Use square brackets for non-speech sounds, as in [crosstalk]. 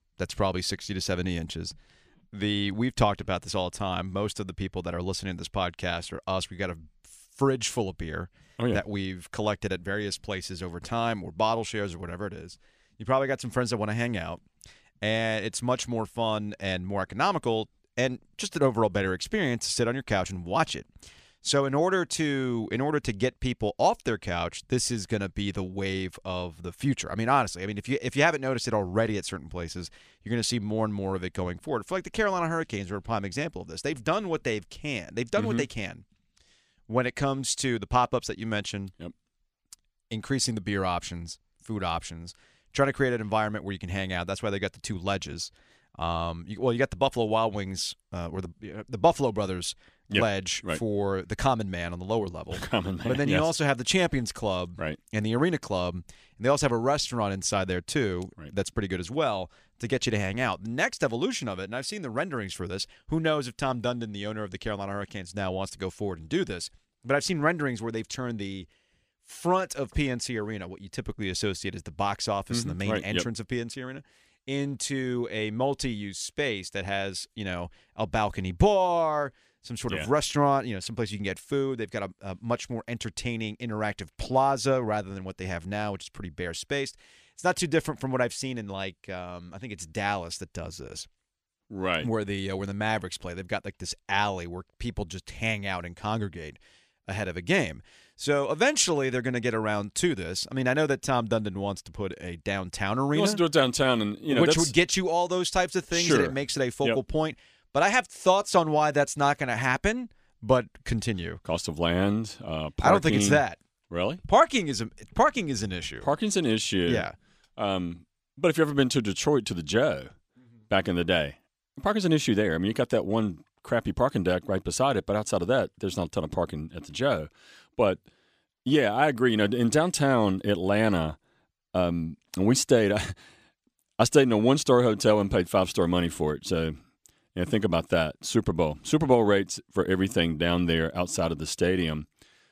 That's probably sixty to seventy inches. The we've talked about this all the time. Most of the people that are listening to this podcast are us. We've got a fridge full of beer oh, yeah. that we've collected at various places over time, or bottle shares, or whatever it is. You probably got some friends that want to hang out, and it's much more fun and more economical, and just an overall better experience to sit on your couch and watch it. So in order to in order to get people off their couch, this is gonna be the wave of the future. I mean, honestly, I mean if you if you haven't noticed it already at certain places, you're gonna see more and more of it going forward. For like the Carolina Hurricanes are a prime example of this. They've done what they've can. They've done mm-hmm. what they can when it comes to the pop ups that you mentioned, yep. increasing the beer options, food options, trying to create an environment where you can hang out. That's why they got the two ledges. Um, you, well, you got the Buffalo Wild Wings, uh, or the the Buffalo brothers ledge yep, right. for the common man on the lower level, [laughs] man, but then you yes. also have the Champions Club right. and the Arena Club, and they also have a restaurant inside there too. Right. That's pretty good as well to get you to hang out. The next evolution of it, and I've seen the renderings for this. Who knows if Tom Dundon, the owner of the Carolina Hurricanes, now wants to go forward and do this? But I've seen renderings where they've turned the front of PNC Arena, what you typically associate as the box office mm-hmm, and the main right, entrance yep. of PNC Arena, into a multi-use space that has you know a balcony bar. Some sort yeah. of restaurant, you know, some place you can get food. They've got a, a much more entertaining, interactive plaza rather than what they have now, which is pretty bare spaced. It's not too different from what I've seen in, like, um, I think it's Dallas that does this, right? Where the uh, where the Mavericks play, they've got like this alley where people just hang out and congregate ahead of a game. So eventually, they're going to get around to this. I mean, I know that Tom Dundon wants to put a downtown arena. He wants to do it downtown, and, you know, which that's... would get you all those types of things. Sure, and it makes it a focal yep. point. But I have thoughts on why that's not going to happen, but continue. Cost of land, uh parking. I don't think it's that. Really? Parking is a parking is an issue. Parking's an issue. Yeah. Um, but if you have ever been to Detroit to the Joe back in the day, parking's an issue there. I mean, you got that one crappy parking deck right beside it, but outside of that, there's not a ton of parking at the Joe. But yeah, I agree, you know, in downtown Atlanta, um when we stayed I, I stayed in a one-star hotel and paid five-star money for it, so and yeah, think about that Super Bowl. Super Bowl rates for everything down there outside of the stadium,